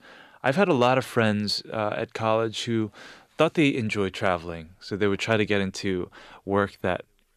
i've had a lot of friends uh, at college who thought they enjoyed traveling so they would try to get into work that